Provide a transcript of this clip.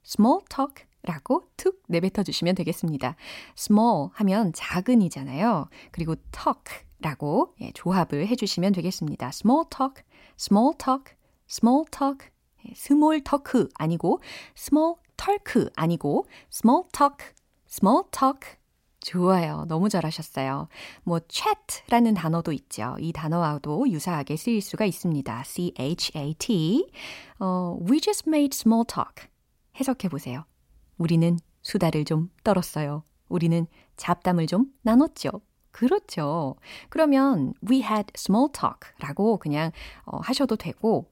small talk라고 툭 내뱉어 주시면 되겠습니다. small 하면 작은이잖아요. 그리고 talk라고 예, 조합을 해 주시면 되겠습니다. small talk, small talk Small talk, 스몰 털크 아니고, small talk 아니고, small talk, small talk. 좋아요, 너무 잘하셨어요. 뭐 chat 라는 단어도 있죠. 이 단어와도 유사하게 쓰일 수가 있습니다. chat. 어, we just made small talk. 해석해 보세요. 우리는 수다를 좀 떨었어요. 우리는 잡담을 좀 나눴죠. 그렇죠. 그러면, we had small talk 라고 그냥 어, 하셔도 되고,